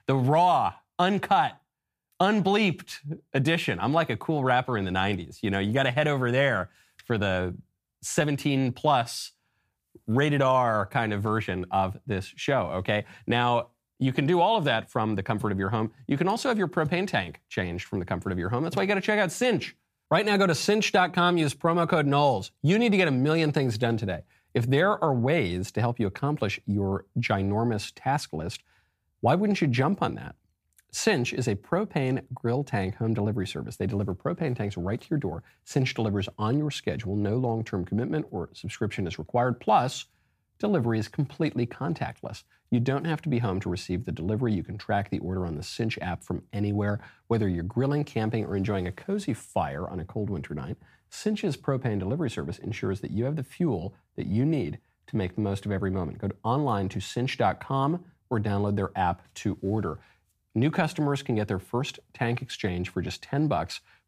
the raw, uncut, Unbleeped edition. I'm like a cool rapper in the 90s. You know, you got to head over there for the 17 plus rated R kind of version of this show, okay? Now, you can do all of that from the comfort of your home. You can also have your propane tank changed from the comfort of your home. That's why you got to check out Cinch. Right now, go to cinch.com, use promo code Knowles. You need to get a million things done today. If there are ways to help you accomplish your ginormous task list, why wouldn't you jump on that? Cinch is a propane grill tank home delivery service. They deliver propane tanks right to your door. Cinch delivers on your schedule. No long term commitment or subscription is required. Plus, delivery is completely contactless. You don't have to be home to receive the delivery. You can track the order on the Cinch app from anywhere. Whether you're grilling, camping, or enjoying a cozy fire on a cold winter night, Cinch's propane delivery service ensures that you have the fuel that you need to make the most of every moment. Go online to cinch.com or download their app to order. New customers can get their first tank exchange for just 10 bucks